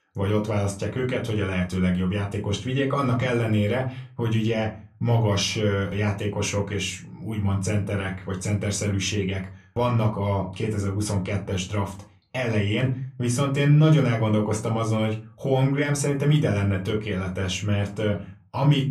vagy ott választják őket, hogy a lehető legjobb játékost vigyék. Annak ellenére, hogy ugye magas játékosok és úgymond centerek, vagy centerszerűségek vannak a 2022-es draft elején, viszont én nagyon elgondolkoztam azon, hogy HomeGram szerintem ide lenne tökéletes, mert